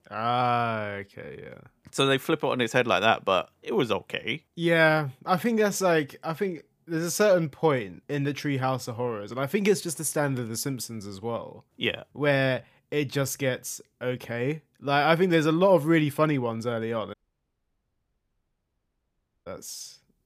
Ah, okay, yeah. So they flip it on its head like that, but it was okay. Yeah, I think that's like... I think there's a certain point in the Treehouse of Horrors, and I think it's just the standard of The Simpsons as well. Yeah. Where it just gets okay. Like, I think there's a lot of really funny ones early on, yeah, that's...